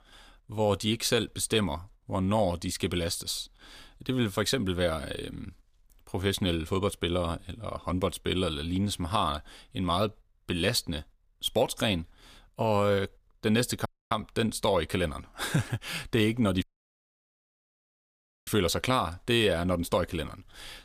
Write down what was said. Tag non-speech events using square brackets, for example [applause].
hvor de ikke selv bestemmer, hvornår de skal belastes. Det vil for eksempel være øh, professionelle fodboldspillere eller håndboldspillere eller lignende, som har en meget belastende sportsgren. Og øh, den næste kamp, den står i kalenderen. [laughs] det er ikke når de føler sig klar, det er når den står i kalenderen.